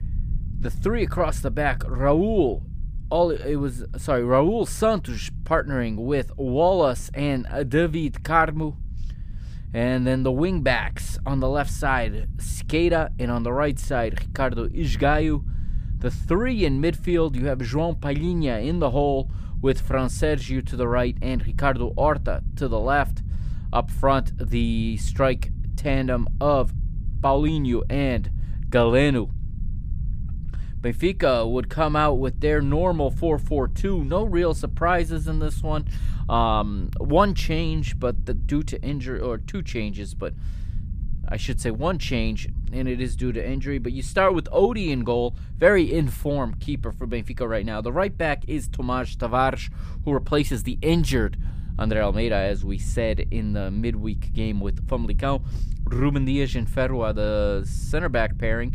The three across the back, Raul. All, it was sorry. Raul Santos partnering with Wallace and David Carmo. and then the wing backs on the left side, Skeda, and on the right side, Ricardo isgaio The three in midfield, you have Juan Palinha in the hole with Sergio to the right and Ricardo Orta to the left. Up front, the strike tandem of Paulinho and Galeno benfica would come out with their normal 442 no real surprises in this one um, one change but the, due to injury or two changes but i should say one change and it is due to injury but you start with odi in goal very informed keeper for benfica right now the right back is Tomas tavares who replaces the injured andre almeida as we said in the midweek game with Famalicão. Ruben Dias and Ferreira, the center back pairing.